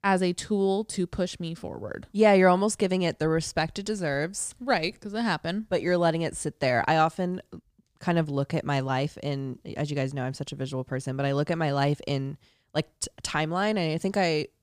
as a tool to push me forward. Yeah, you're almost giving it the respect it deserves, right? Because it happened, but you're letting it sit there. I often kind of look at my life in, as you guys know, I'm such a visual person, but I look at my life in like t- timeline. And I think I